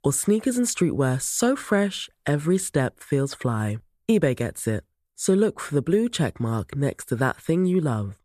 or sneakers and streetwear so fresh every step feels fly. eBay gets it. So look for the blue checkmark next to that thing you love.